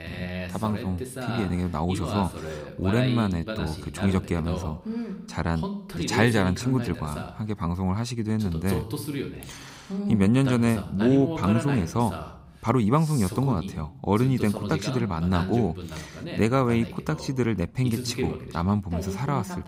네. 다방송, TV 예능에도 나오셔서 오랜만에 또그 종이접기하면서 자란 이제 잘 자란 친구들과 함께 방송을 하시기도 했는데 몇년 전에 모 방송에서 바로 이 방송이었던 것 같아요. 어른이 된 코딱지들을 만나고 내가 왜이 코딱지들을 내팽개치고 나만 보면서